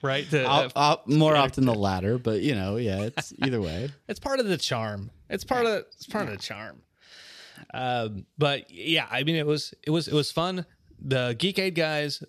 Right, to, uh, I'll, I'll, more often the to... latter, but you know, yeah. it's Either way, it's part of the charm. It's part yeah. of the, it's part yeah. of the charm. Uh, but yeah, I mean, it was it was it was fun. The Geek Aid guys